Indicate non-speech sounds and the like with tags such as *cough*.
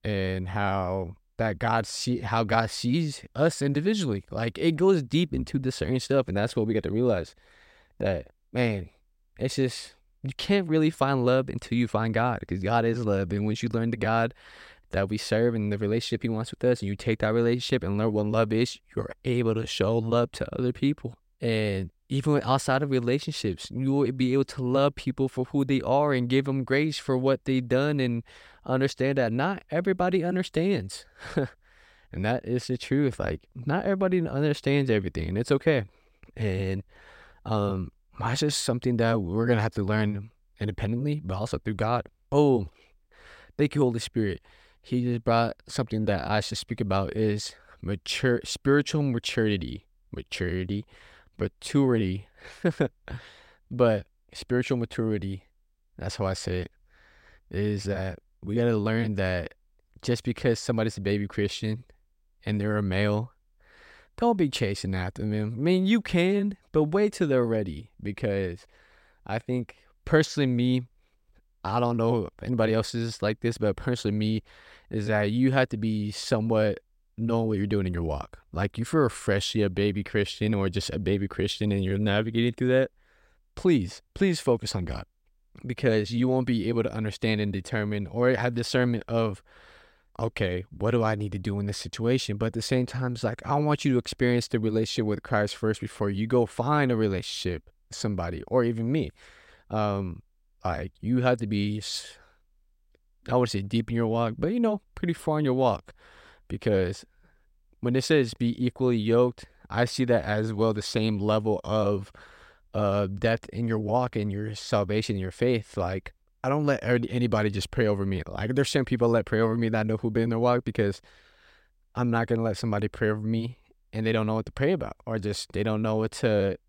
and how that God see how God sees us individually. Like it goes deep into this certain stuff, and that's what we got to realize. That man, it's just. You can't really find love until you find God because God is love. And once you learn the God that we serve and the relationship He wants with us, and you take that relationship and learn what love is, you're able to show love to other people. And even outside of relationships, you will be able to love people for who they are and give them grace for what they've done and understand that not everybody understands. *laughs* and that is the truth. Like, not everybody understands everything. And it's okay. And, um, that's just something that we're gonna to have to learn independently, but also through God. Oh, thank you, Holy Spirit. He just brought something that I should speak about is mature spiritual maturity, maturity, maturity. *laughs* but spiritual maturity, that's how I say it, is that we got to learn that just because somebody's a baby Christian and they're a male. Don't be chasing after them. I mean, you can, but wait till they're ready. Because I think, personally me, I don't know if anybody else is like this, but personally me, is that you have to be somewhat knowing what you're doing in your walk. Like, if you're a freshly a baby Christian or just a baby Christian and you're navigating through that, please, please focus on God. Because you won't be able to understand and determine or have discernment of okay what do i need to do in this situation but at the same time it's like i want you to experience the relationship with christ first before you go find a relationship somebody or even me um like you have to be i would say deep in your walk but you know pretty far in your walk because when it says be equally yoked i see that as well the same level of uh depth in your walk and your salvation and your faith like I don't let anybody just pray over me. Like there's some people that pray over me that know who been their walk because I'm not gonna let somebody pray over me and they don't know what to pray about or just they don't know what to